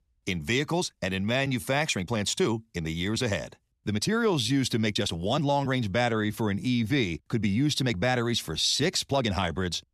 In vehicles and in manufacturing plants, too, in the years ahead. The materials used to make just one long range battery for an EV could be used to make batteries for six plug in hybrids